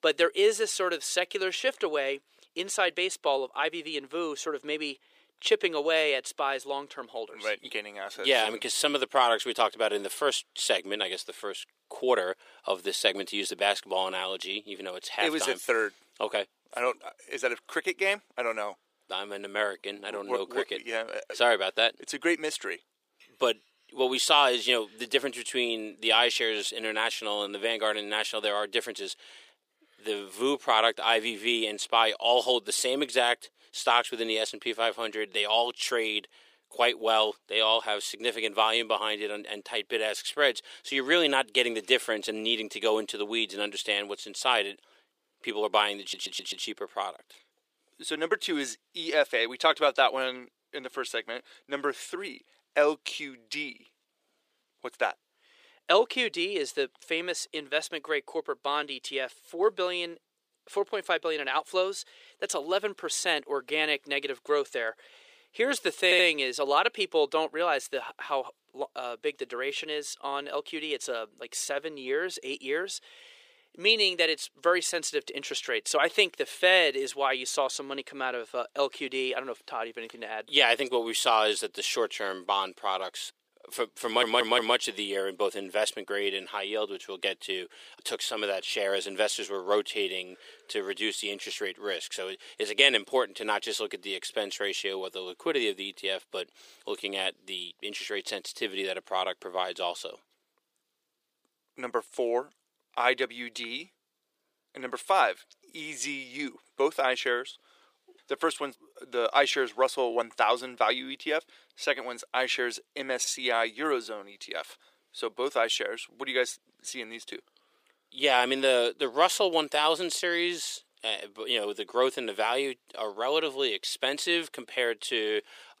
But there is this sort of secular shift away inside baseball of IVV and VU sort of maybe chipping away at SPY's long term holders. Right. Gaining assets. Yeah, and I mean because some of the products we talked about in the first segment, I guess the first quarter of this segment to use the basketball analogy, even though it's halftime. It was time. a third. Okay. I don't is that a cricket game? I don't know. I'm an American. I don't we're, know cricket. Yeah. Sorry about that. It's a great mystery. But what we saw is, you know, the difference between the ishares international and the vanguard international, there are differences. the vu product, ivv and spy all hold the same exact stocks within the s&p 500. they all trade quite well. they all have significant volume behind it and, and tight bid ask spreads. so you're really not getting the difference and needing to go into the weeds and understand what's inside it. people are buying the cheaper product. so number two is efa. we talked about that one in the first segment. number three, lqd what's that lqd is the famous investment grade corporate bond etf 4 billion, 4.5 billion in outflows that's 11% organic negative growth there here's the thing is a lot of people don't realize the how uh, big the duration is on lqd it's uh, like seven years eight years meaning that it's very sensitive to interest rates so i think the fed is why you saw some money come out of uh, lqd i don't know if todd you have anything to add yeah i think what we saw is that the short-term bond products for, for much of the year, in both investment grade and high yield, which we'll get to, took some of that share as investors were rotating to reduce the interest rate risk. So it's again important to not just look at the expense ratio or the liquidity of the ETF, but looking at the interest rate sensitivity that a product provides also. Number four, IWD. And number five, EZU. Both iShares. The first one, the iShares Russell 1000 value ETF second one's ishare's msci eurozone etf so both ishare's what do you guys see in these two yeah i mean the, the russell 1000 series uh, you know the growth and the value are relatively expensive compared to